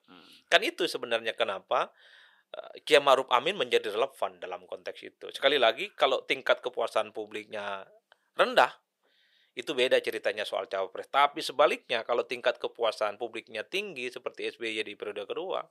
Kan, itu sebenarnya kenapa Kiai uh, Ma'ruf Amin menjadi relevan dalam konteks itu. Sekali hmm. lagi, kalau tingkat kepuasan publiknya rendah. Itu beda ceritanya soal cawapres. Tapi sebaliknya kalau tingkat kepuasan publiknya tinggi seperti SBY di periode kedua,